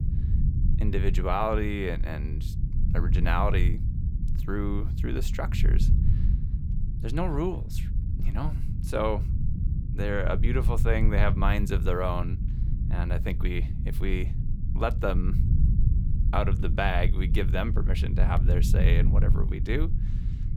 individuality and, and originality through through the structures there's no rules you know so they're a beautiful thing. They have minds of their own. And I think we, if we let them out of the bag, we give them permission to have their say in whatever we do.